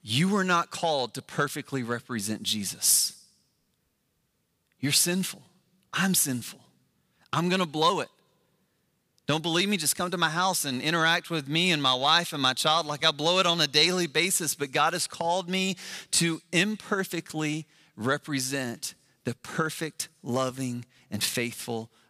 You were not called to perfectly represent Jesus. You're sinful. I'm sinful. I'm going to blow it. Don't believe me. Just come to my house and interact with me and my wife and my child like I blow it on a daily basis. But God has called me to imperfectly represent the perfect, loving, and faithful